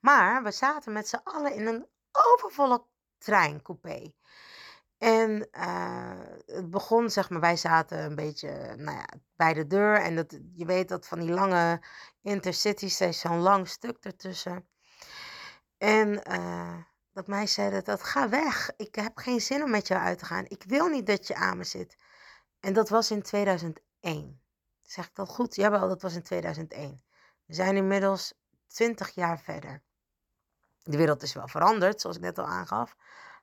Maar we zaten met z'n allen in een overvolle treincoupé. En uh, het begon, zeg maar, wij zaten een beetje nou ja, bij de deur. En dat, je weet dat van die lange intercity's, er is zo'n lang stuk ertussen. En uh, dat mij zeiden dat, ga weg, ik heb geen zin om met jou uit te gaan. Ik wil niet dat je aan me zit. En dat was in 2001. Zeg ik al goed? Jawel, dat was in 2001. We zijn inmiddels twintig jaar verder. De wereld is wel veranderd, zoals ik net al aangaf.